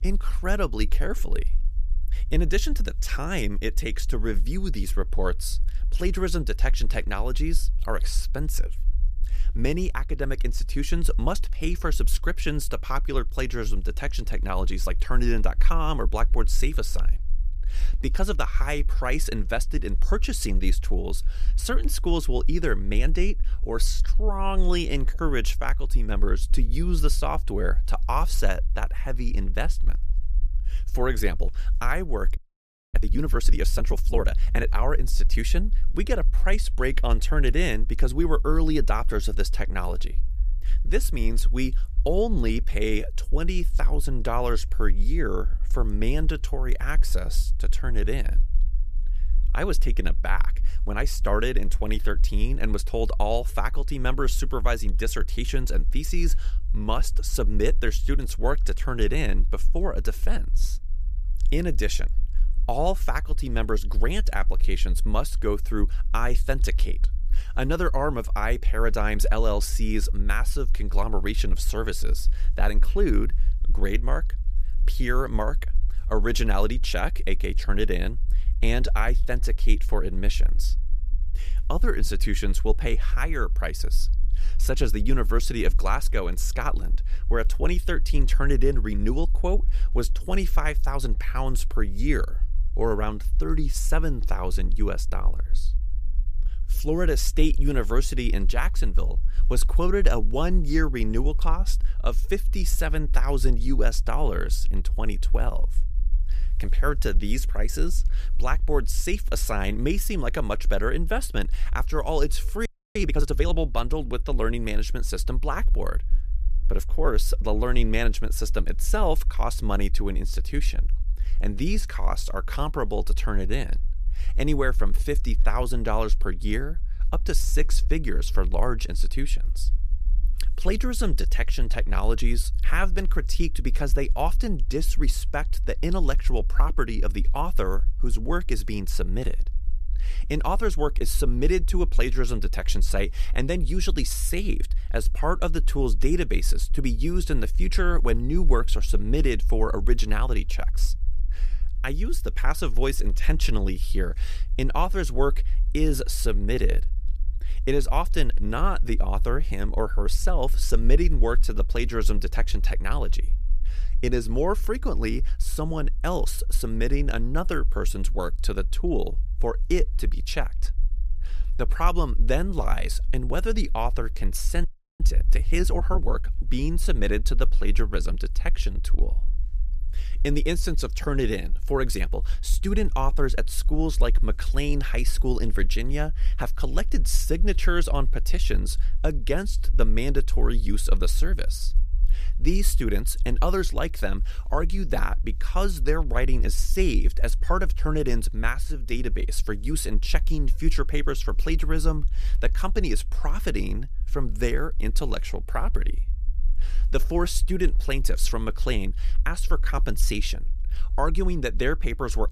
incredibly carefully. In addition to the time it takes to review these reports, plagiarism detection technologies are expensive. Many academic institutions must pay for subscriptions to popular plagiarism detection technologies like Turnitin.com or Blackboard SafeAssign. Because of the high price invested in purchasing these tools, certain schools will either mandate or strongly encourage faculty members to use the software to offset that heavy investment. For example, I work at the University of Central Florida, and at our institution, we get a price break on Turnitin because we were early adopters of this technology. This means we only pay $20,000 per year for mandatory access to Turnitin. I was taken aback when I started in 2013 and was told all faculty members supervising dissertations and theses must submit their students' work to turn it in before a defense. In addition, all faculty members' grant applications must go through iThenticate, another arm of iParadigm's LLC's massive conglomeration of services that include grade mark, peer mark. Originality Check, aka Turnitin, and Authenticate for admissions. Other institutions will pay higher prices, such as the University of Glasgow in Scotland, where a 2013 Turnitin renewal quote was £25,000 per year, or around $37,000. US. Florida State University in Jacksonville was quoted a one year renewal cost of $57,000 US in 2012. Compared to these prices, Blackboard's SafeAssign may seem like a much better investment. After all, it's free because it's available bundled with the learning management system Blackboard. But of course, the learning management system itself costs money to an institution. And these costs are comparable to Turnitin anywhere from $50,000 per year up to six figures for large institutions. Plagiarism detection technologies have been critiqued because they often disrespect the intellectual property of the author whose work is being submitted. An author's work is submitted to a plagiarism detection site and then usually saved as part of the tool's databases to be used in the future when new works are submitted for originality checks. I use the passive voice intentionally here. An author's work is submitted. It is often not the author, him, or herself submitting work to the plagiarism detection technology. It is more frequently someone else submitting another person's work to the tool for it to be checked. The problem then lies in whether the author consented to his or her work being submitted to the plagiarism detection tool. In the instance of Turnitin, for example, student authors at schools like McLean High School in Virginia have collected signatures on petitions against the mandatory use of the service. These students and others like them argue that because their writing is saved as part of Turnitin's massive database for use in checking future papers for plagiarism, the company is profiting from their intellectual property. The four student plaintiffs from McLean asked for compensation, arguing that their papers were